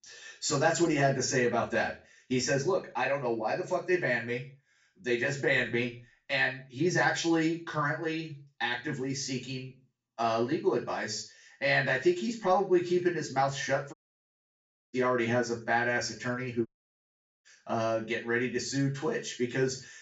So that's what he had to say about that. He says, "Look, i don't know why the fuck they banned me. They just banned me." And he's actually currently Actively seeking uh, legal advice. And I think he's probably keeping his mouth shut for he already has a badass attorney who getting ready to sue Twitch. Because,